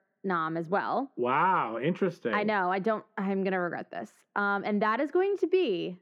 nom as well. Wow, interesting. I know, I don't I'm gonna regret this. Um, and that is going to be